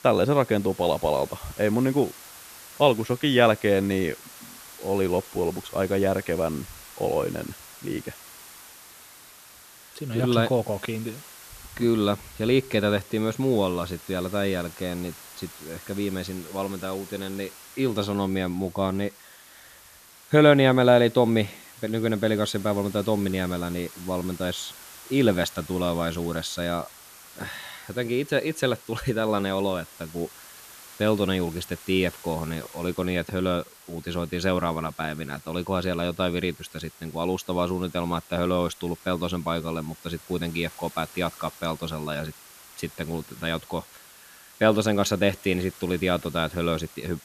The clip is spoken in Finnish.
tälleen se rakentuu pala palalta. Ei mun niin kuin, jälkeen niin oli loppujen lopuksi aika järkevän oloinen liike. Siinä on koko kiinti. Kyllä, ja liikkeitä tehtiin myös muualla sitten vielä tämän jälkeen, niin sitten ehkä viimeisin valmentajauutinen, niin iltasanomien mukaan, niin Hölö Niemelä, eli Tommi, nykyinen pelikassin päävalmentaja Tommi Niemelä, niin valmentaisi Ilvestä tulevaisuudessa. Ja jotenkin itse, itselle tuli tällainen olo, että kun Peltonen julkistettiin TFK, niin oliko niin, että Hölö uutisoitiin seuraavana päivinä, että olikohan siellä jotain viritystä sitten, niin alustavaa suunnitelmaa, että Hölö olisi tullut Peltosen paikalle, mutta sitten kuitenkin IFK päätti jatkaa Peltosella ja sitten sitten kun Peltoisen kanssa tehtiin, niin sitten tuli tieto, että Hölö sitten